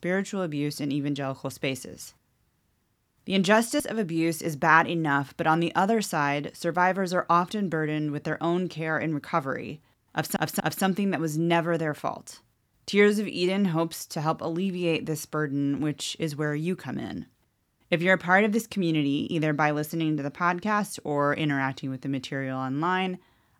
abuse in evangelical spaces. The injustice of abuse is bad enough, but on the other side, survivors are often burdened with their own care and recovery of something that was never their fault. Tears of Eden hopes to help alleviate this burden, which is where you come in. If you're a part of this community, either by listening to the podcast or interacting with the material online,